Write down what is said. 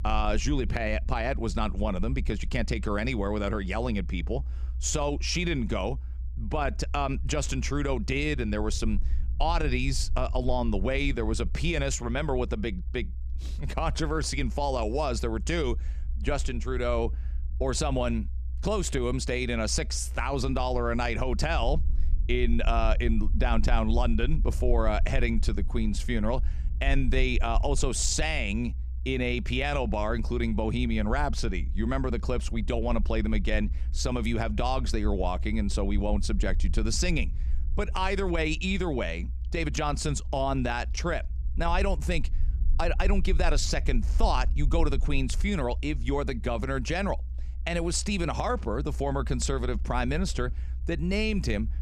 Uh, Julie Payette was not one of them because you can't take her anywhere without her yelling at people, so she didn't go. But um, Justin Trudeau did, and there were some oddities uh, along the way. There was a pianist. Remember what the big, big controversy and fallout was? There were two: Justin Trudeau or someone close to him stayed in a six thousand dollar a night hotel in uh, in downtown London before uh, heading to the Queen's funeral, and they uh, also sang. In a piano bar, including Bohemian Rhapsody. You remember the clips? We don't want to play them again. Some of you have dogs that you're walking, and so we won't subject you to the singing. But either way, either way, David Johnson's on that trip. Now, I don't think, I, I don't give that a second thought. You go to the Queen's funeral if you're the Governor General. And it was Stephen Harper, the former Conservative Prime Minister, that named him